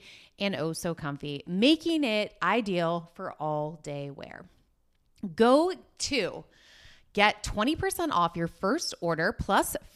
and oh so comfy, making it ideal for all day wear. Go to get 20% off your first order plus